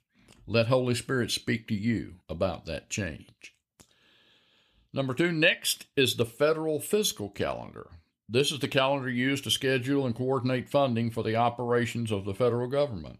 Let Holy Spirit speak to you about that change. Number two, next is the federal fiscal calendar. This is the calendar used to schedule and coordinate funding for the operations of the federal